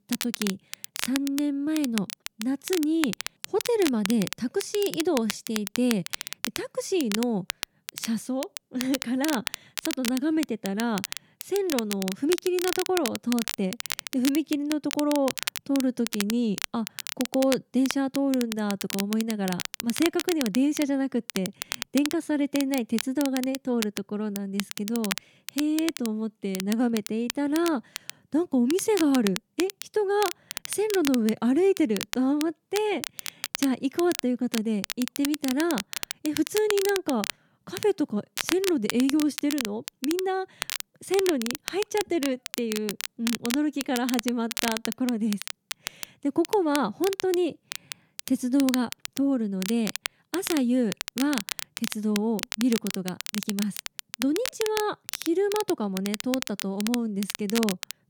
た時3年前の夏にホテルまでタクシー移動していてタクシーの車窓 から外眺めてたら線路の踏切のところを通ってで踏切のところを通る時にあここ電車通るんだとか思いながら、まあ、正確には電車じゃなくって電化されていない鉄道がね通るところなんですけどへえと思って眺めていたらなんかお店があるえ人が線路の上歩いてると思ってじゃあ行こうということで行ってみたらえ普通になんかカフェとか線路で営業してるのみんな線路に入っちゃってるっていう、うん、驚きから始まったところです。でここは本当に鉄道が通るので朝夕は鉄道を見ることができます土日は昼間とかも、ね、通ったと思うんですけど